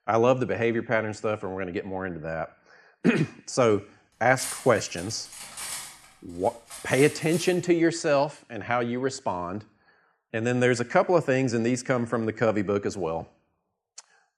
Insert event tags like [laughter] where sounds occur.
I love the behavior pattern stuff, and we're gonna get more into that. [clears throat] so ask questions, what, pay attention to yourself and how you respond. And then there's a couple of things, and these come from the Covey book as well.